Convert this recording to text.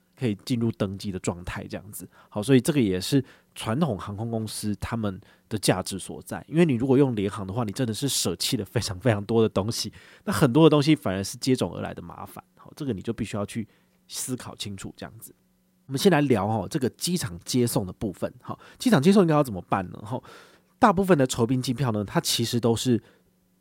可以进入登机的状态，这样子好，所以这个也是传统航空公司他们的价值所在。因为你如果用联航的话，你真的是舍弃了非常非常多的东西，那很多的东西反而是接踵而来的麻烦。好，这个你就必须要去思考清楚。这样子，我们先来聊哦，这个机场接送的部分。好，机场接送应该要怎么办呢？哈，大部分的酬宾机票呢，它其实都是。